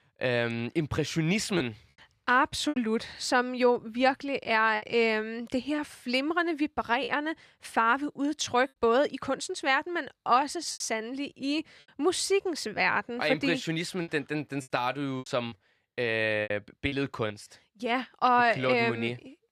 øh, impressionismen. Absolut, som jo virkelig er øh, det her flimrende, vibrerende farveudtryk, både i kunstens verden, men også så sandlig i musikkens verden. Og Fordi... impressionismen, den, den, den starter jo som øh, billedkunst. Ja, og øh,